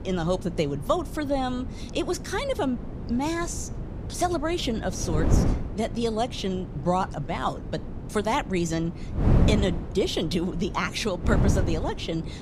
in the hope that they would vote for them. It was kind of a mass celebration of sorts that the election brought about. But for that reason, in addition to the actual purpose of the election